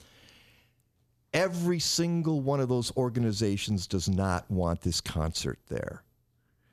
Every single one of those organizations does not want this concert there.